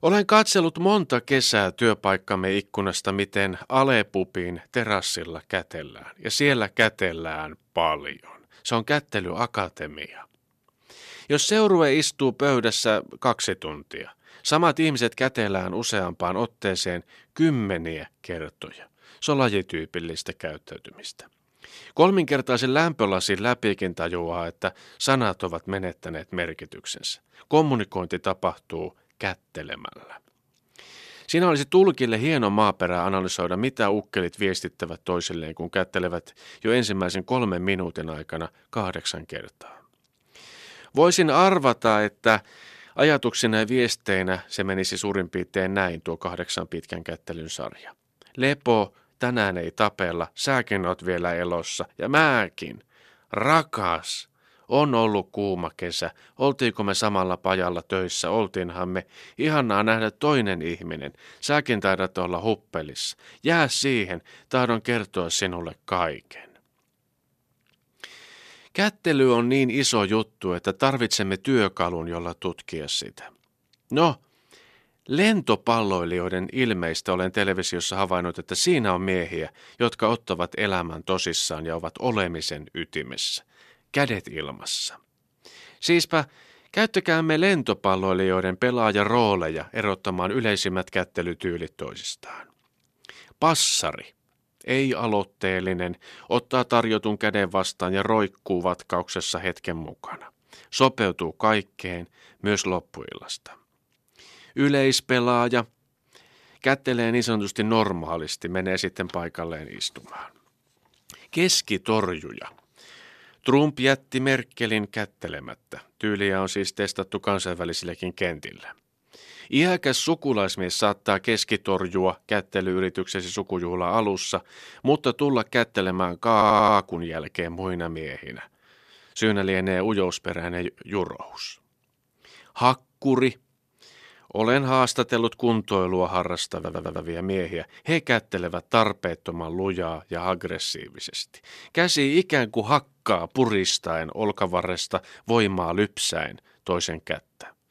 Olen katsellut monta kesää työpaikkamme ikkunasta, miten Alepupiin terassilla kätellään. Ja siellä kätellään paljon. Se on kättelyakatemia. Jos seurue istuu pöydässä kaksi tuntia, samat ihmiset kätellään useampaan otteeseen kymmeniä kertoja. Se on lajityypillistä käyttäytymistä. Kolminkertaisen lämpölasin läpikin tajuaa, että sanat ovat menettäneet merkityksensä. Kommunikointi tapahtuu kättelemällä. Siinä olisi tulkille hieno maaperä analysoida, mitä ukkelit viestittävät toisilleen, kun kättelevät jo ensimmäisen kolmen minuutin aikana kahdeksan kertaa. Voisin arvata, että ajatuksina ja viesteinä se menisi suurin piirtein näin, tuo kahdeksan pitkän kättelyn sarja. Lepo tänään ei tapella, säkin vielä elossa ja mäkin, rakas on ollut kuuma kesä. Oltiinko me samalla pajalla töissä? Oltiinhan me. Ihanaa nähdä toinen ihminen. Säkin taidat olla huppelissa. Jää siihen. Tahdon kertoa sinulle kaiken. Kättely on niin iso juttu, että tarvitsemme työkalun, jolla tutkia sitä. No, lentopalloilijoiden ilmeistä olen televisiossa havainnut, että siinä on miehiä, jotka ottavat elämän tosissaan ja ovat olemisen ytimessä kädet ilmassa. Siispä käyttäkäämme lentopalloilijoiden pelaaja rooleja erottamaan yleisimmät kättelytyylit toisistaan. Passari, ei aloitteellinen, ottaa tarjotun käden vastaan ja roikkuu vatkauksessa hetken mukana. Sopeutuu kaikkeen, myös loppuillasta. Yleispelaaja kättelee niin sanotusti normaalisti, menee sitten paikalleen istumaan. Keskitorjuja Trump jätti Merkelin kättelemättä. Tyyliä on siis testattu kansainvälisilläkin kentillä. Iäkäs sukulaismies saattaa keskitorjua kättelyyrityksesi sukujuhla alussa, mutta tulla kättelemään kaakun jälkeen muina miehinä. Syynä lienee ujousperäinen jurous. Hakkuri. Olen haastatellut kuntoilua harrastavia miehiä. He kättelevät tarpeettoman lujaa ja aggressiivisesti. Käsi ikään kuin hakkuri. Puristaen olkavarresta voimaa lypsäen toisen kättä.